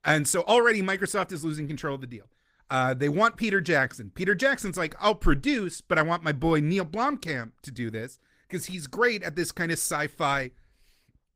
and so already microsoft is losing control of the deal uh, they want peter jackson peter jackson's like i'll produce but i want my boy neil blomkamp to do this because he's great at this kind of sci-fi